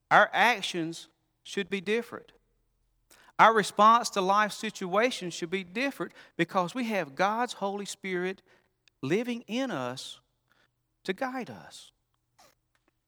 Our actions should be different. Our response to life situations should be different because we have God's Holy Spirit living in us to guide us.